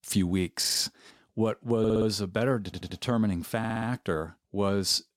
few weeks. What was a better determining factor was